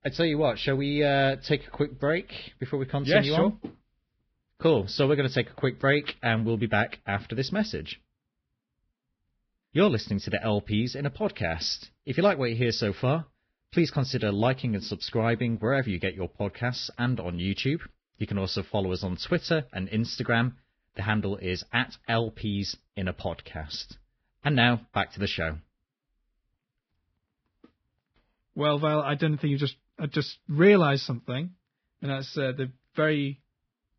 i tell you what shall we uh take a quick break before we continue yeah, sure. on cool so we're going to take a quick break and we'll be back after this message you're listening to the lps in a podcast if you like what you hear so far Please consider liking and subscribing wherever you get your podcasts and on YouTube. You can also follow us on Twitter and Instagram. The handle is at LP's in a podcast. And now back to the show. Well, Val, I don't think you just I just realized something. And that's uh the very